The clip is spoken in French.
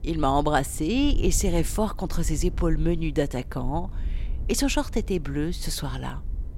Il m'a embrassé et serré fort contre ses épaules menues d'attaquant et son short était bleu ce soir-là